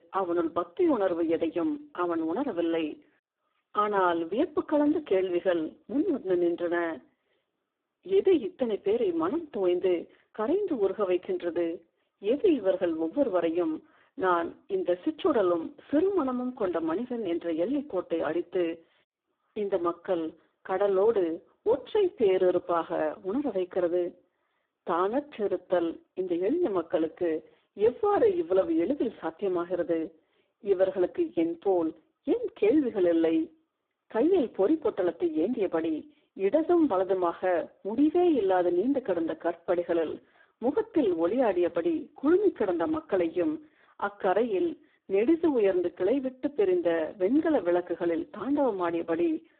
அவனுள் பக்தி உணர்வு எதையும் அவன் உணரவில்லை ஆனால் வியப்பு கலந்த கேள்விகள் முன்வந்து நின்றன எது இத்தனை பேரை மனம் தோய்ந்து கரைந்து உருக வைக்கின்றது எது இவர்கள் ஒவ்வொருவரையும் நான் இந்த சிற்றுடலும் சிறுமணமும் கொண்ட மனிதன் என்ற எல்லைக்கோட்டை அழித்து இந்த மக்கள் கடலோடு ஒற்றை பேரறுப்பாக உணர வைக்கிறது தானற்றிருத்தல் இந்த எளிய மக்களுக்கு எவ்வாறு இவ்வளவு எளிதில் சாத்தியமாகிறது இவர்களுக்கு என் போல் ஏன் கேள்விகள் இல்லை கையில் பொறி பொட்டலத்தை ஏந்தியபடி இடதும் வலதுமாக முடிவே இல்லாத நீண்டு கடந்த கற்படிகளில் முகத்தில் ஒளியாடியபடி குழுமி கடந்த மக்களையும் அக்கரையில் நெடிது உயர்ந்து கிளைவிட்டு பிரிந்த வெண்கல விளக்குகளில் தாண்டவமாடியபடி